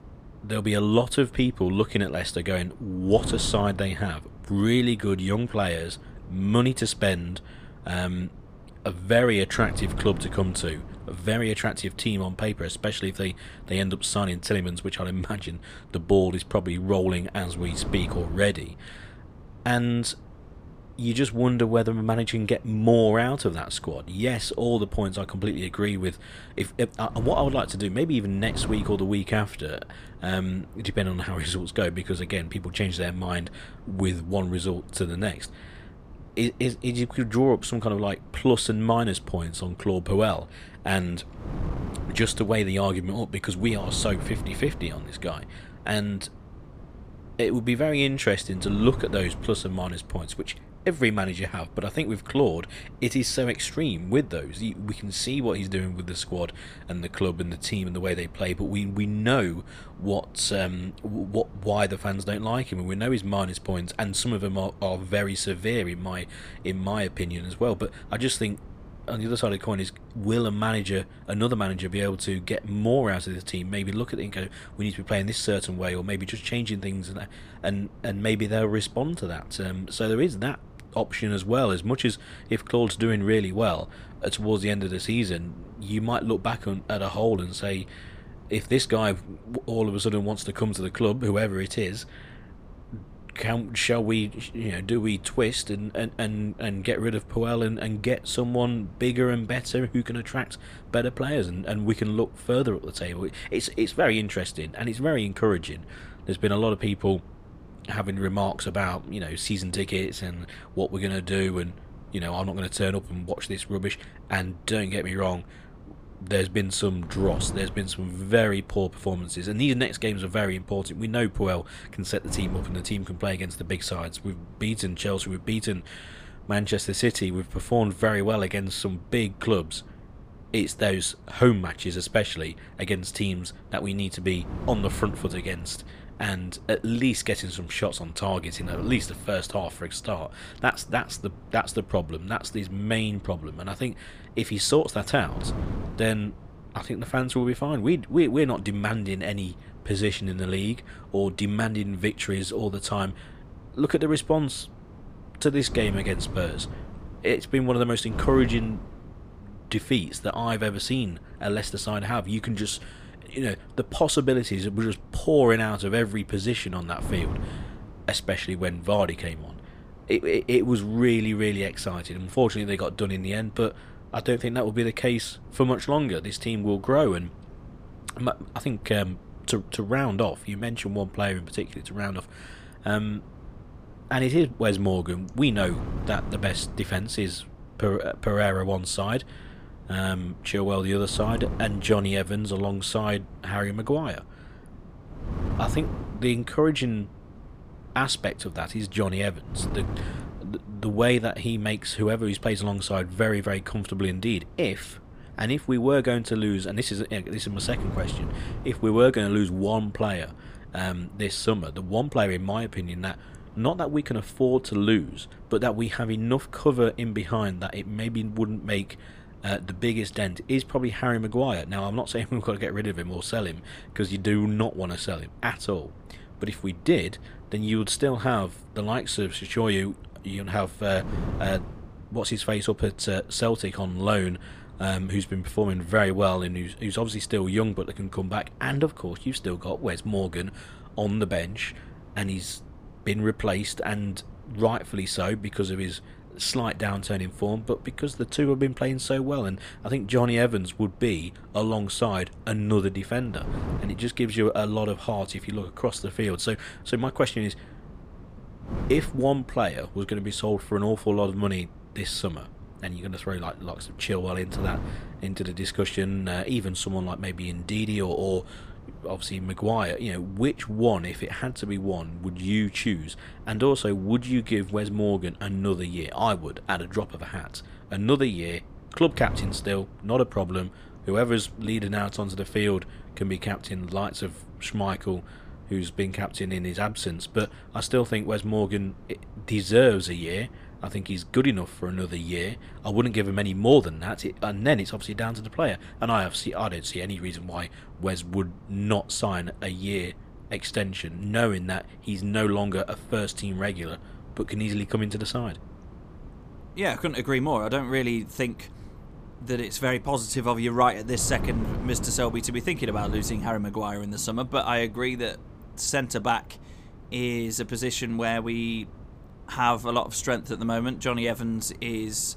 there'll be a lot of people looking at leicester going, what a side they have, really good young players, money to spend, um, a very attractive club to come to, a very attractive team on paper, especially if they, they end up signing tillimans, which i'll imagine the ball is probably rolling as we speak already. and you just wonder whether a manager can get more out of that squad. Yes, all the points I completely agree with. If And uh, what I would like to do, maybe even next week or the week after, um, depending on how results go, because again, people change their mind with one result to the next, is, is you could draw up some kind of like plus and minus points on Claude Powell. And just to weigh the argument up, because we are so 50 50 on this guy. And it would be very interesting to look at those plus and minus points, which every manager have but i think with claude it is so extreme with those we can see what he's doing with the squad and the club and the team and the way they play but we we know what um, what why the fans don't like him and we know his minus points and some of them are, are very severe in my in my opinion as well but i just think on the other side of the coin is will a manager another manager be able to get more out of the team maybe look at Inco, go we need to be playing this certain way or maybe just changing things and and and maybe they'll respond to that um, so there is that Option as well as much as if Claude's doing really well uh, towards the end of the season, you might look back on, at a hole and say, if this guy all of a sudden wants to come to the club, whoever it is, can, shall we? You know, do we twist and and and, and get rid of Puel and, and get someone bigger and better who can attract better players and and we can look further up the table? It, it's it's very interesting and it's very encouraging. There's been a lot of people. Having remarks about, you know, season tickets and what we're going to do, and, you know, I'm not going to turn up and watch this rubbish. And don't get me wrong, there's been some dross. There's been some very poor performances. And these next games are very important. We know Puel can set the team up and the team can play against the big sides. We've beaten Chelsea, we've beaten Manchester City, we've performed very well against some big clubs. It's those home matches, especially against teams that we need to be on the front foot against, and at least getting some shots on target in at least the first half for a start. That's that's the that's the problem. That's his main problem. And I think if he sorts that out, then I think the fans will be fine. We we we're not demanding any position in the league or demanding victories all the time. Look at the response to this game against Spurs. It's been one of the most encouraging. Defeats that I've ever seen a Leicester side have. You can just, you know, the possibilities were just pouring out of every position on that field, especially when Vardy came on. It it, it was really really exciting. Unfortunately, they got done in the end, but I don't think that will be the case for much longer. This team will grow, and I think um, to to round off, you mentioned one player in particular to round off, um, and it is Wes Morgan. We know that the best defence is. Pereira one side um Chilwell the other side and Johnny Evans alongside Harry Maguire. I think the encouraging aspect of that is Johnny Evans. The the way that he makes whoever he's plays alongside very very comfortably indeed. If and if we were going to lose and this is this is my second question, if we were going to lose one player um this summer, the one player in my opinion that not that we can afford to lose, but that we have enough cover in behind that it maybe wouldn't make uh, the biggest dent. Is probably Harry Maguire. Now, I'm not saying we've got to get rid of him or sell him, because you do not want to sell him at all. But if we did, then you would still have the likes of, to show you, you'd have uh, uh, what's his face up at uh, Celtic on loan, um, who's been performing very well and who's, who's obviously still young, but that can come back. And of course, you've still got Wes Morgan on the bench, and he's been replaced and rightfully so because of his slight downturn in form but because the two have been playing so well and i think Johnny Evans would be alongside another defender and it just gives you a lot of heart if you look across the field so so my question is if one player was going to be sold for an awful lot of money this summer and you're going to throw like lots of chilwell into that into the discussion uh, even someone like maybe ndiedi or or Obviously, Maguire, you know, which one, if it had to be one, would you choose? And also, would you give Wes Morgan another year? I would, at a drop of a hat. Another year, club captain still, not a problem. Whoever's leading out onto the field can be captain, the likes of Schmeichel, who's been captain in his absence. But I still think Wes Morgan deserves a year. I think he's good enough for another year. I wouldn't give him any more than that. It, and then it's obviously down to the player. And I obviously I don't see any reason why Wes would not sign a year extension, knowing that he's no longer a first team regular but can easily come into the side. Yeah, I couldn't agree more. I don't really think that it's very positive of you right at this second Mr. Selby to be thinking about losing Harry Maguire in the summer, but I agree that center back is a position where we have a lot of strength at the moment. Johnny Evans is